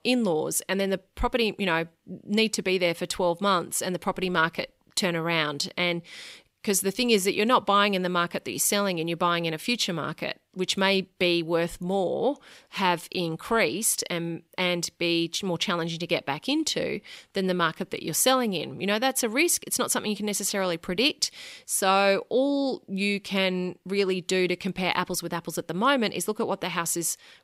in-laws and then the property you know need to be there for 12 months and the property market turn around and because the thing is that you're not buying in the market that you're selling and you're buying in a future market, which may be worth more, have increased and and be more challenging to get back into than the market that you're selling in. You know, that's a risk. It's not something you can necessarily predict. So all you can really do to compare apples with apples at the moment is look at what the house is